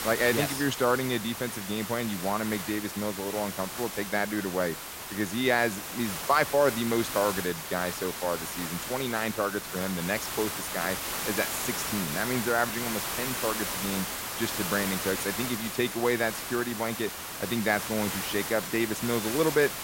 Like, I yes. think if you're starting a defensive game plan, you want to make Davis Mills a little uncomfortable, take that dude away because he has, he's by far the most targeted guy so far this season. 29 targets for him. The next closest guy is at 16. That means they're averaging almost 10 targets a game just to Brandon Cooks. I think if you take away that security blanket, I think that's going to shake up Davis Mills a little bit.